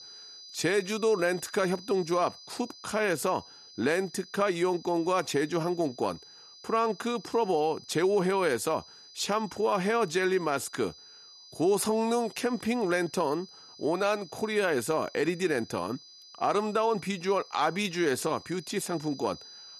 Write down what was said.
제주도 렌트카 협동조합 쿱카에서 렌트카 이용권과 제주 항공권 프랑크 프로보 제오 헤어에서 샴푸와 헤어 젤리 마스크 고성능 캠핑 랜턴 오난 코리아에서 LED 랜턴 아름다운 비주얼 아비주에서 뷰티 상품권